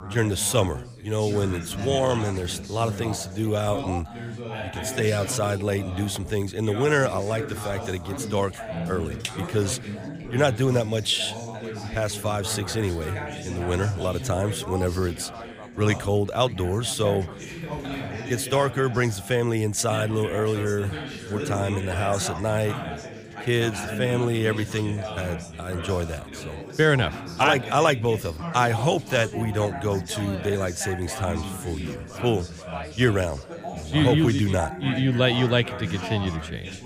during the summer. You know, when it's warm and there's a lot of things to do out, and you can stay outside late and do some things. In the winter, I like the fact that it gets dark early because. You're not doing that much past five, six anyway in the winter, a lot of times, whenever it's really cold outdoors. So, gets darker, brings the family inside a little earlier, more time in the house at night, the kids, the family, everything. I, I enjoy that. So Fair enough. I, yeah. like, I like both of them. I hope that we don't go to daylight savings times full year, full year round. So you, I hope you, we you, do you, not. You, you, like, you like it to continue to change.